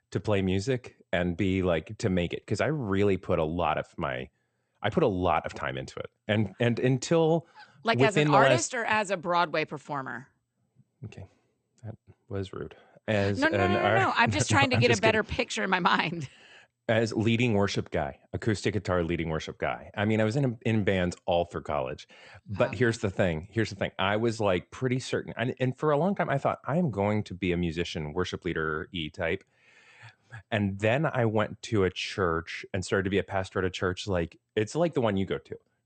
to play music and be like to make it because i really put a lot of my i put a lot of time into it and and until like as an artist last... or as a broadway performer okay that was rude As no no no no, no no i'm just no, trying no, to I'm get a better kidding. picture in my mind as leading worship guy acoustic guitar leading worship guy i mean i was in a, in bands all through college but oh. here's the thing here's the thing i was like pretty certain and, and for a long time i thought i'm going to be a musician worship leader e type and then I went to a church and started to be a pastor at a church like it's like the one you go to.